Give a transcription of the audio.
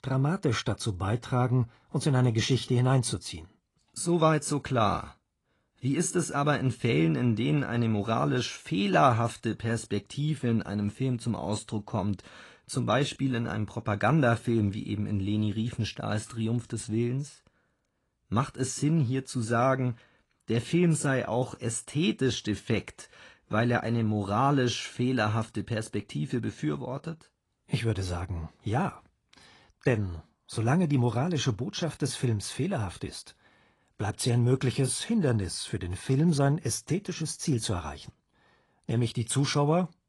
dramatisch dazu beitragen, uns in eine geschichte hineinzuziehen. so weit, so klar. Wie ist es aber in Fällen, in denen eine moralisch fehlerhafte Perspektive in einem Film zum Ausdruck kommt, zum Beispiel in einem Propagandafilm wie eben in Leni Riefenstahls Triumph des Willens? Macht es Sinn, hier zu sagen, der Film sei auch ästhetisch defekt, weil er eine moralisch fehlerhafte Perspektive befürwortet? Ich würde sagen, ja. Denn solange die moralische Botschaft des Films fehlerhaft ist, bleibt sie ein mögliches Hindernis für den Film sein ästhetisches Ziel zu erreichen, nämlich die Zuschauer